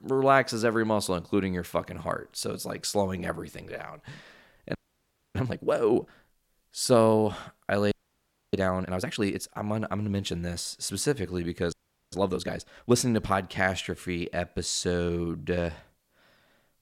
relaxes every muscle, including your fucking heart. So it's like slowing everything down. And I'm like, whoa. So I lay down and I was actually, it's I'm going gonna, I'm gonna to mention this specifically because love those guys. Listening to Podcastrophy episode. Uh,